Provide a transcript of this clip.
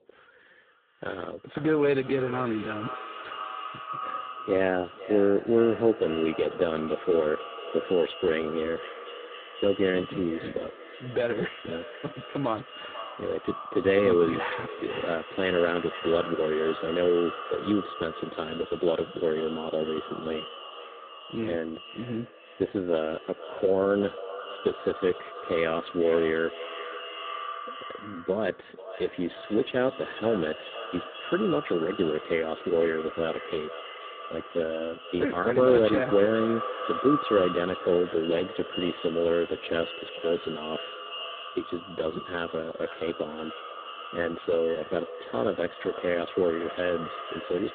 uh, it's a good way to get an army done. yeah, we're we're hoping we get done before before spring here. No guarantees, but better. Yeah. Like, come on. Anyway, t- today I was have to. uh, playing around with Blood Warriors. I know that you've spent some time with the Blood Warrior model recently, mm-hmm. and mm-hmm. this is a a Corn specific Chaos Warrior. But if you switch out the helmet, he's pretty much a regular Chaos Warrior without a cape. Like the the pretty armor much, that yeah. he's wearing, the boots are identical. The legs are pretty similar. The chest is close enough. He just doesn't have a, a cape on, and so I've got a ton of extra Chaos Warrior heads, and so I just